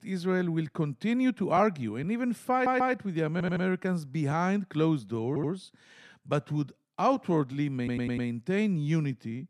Israel will continue to argue and even fight with the Americans behind closed doors, but would outwardly maintain unity